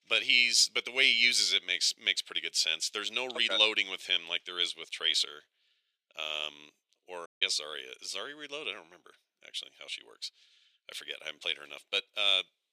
but he's but the way he uses it makes makes pretty good sense. There's no okay. reloading with him like there is with Tracer, um, or guess Zarya, is Zarya reload. I don't remember actually how she works. I forget. I haven't played her enough, but uh.